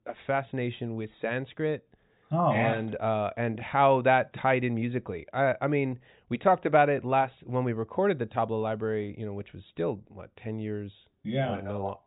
a fascination with sanskrit Oh, and right. uh and how that tied in musically i i mean we talked about it last when we recorded the tabla library you know which was still what 10 years yeah no